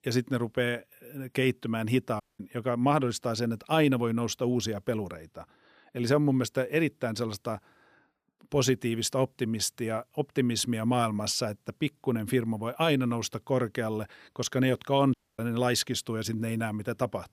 ja sitten ne rupeaa kehittymään hitaammin, joka mahdollistaa sen, että aina voi nousta uusia pelureita. Eli se on mun mielestä erittäin sellaista, Positiivista optimistia, optimismia maailmassa, että pikkunen firma voi aina nousta korkealle, koska ne, jotka on siellä, ne laiskistuu ja sitten ne ei näe mitä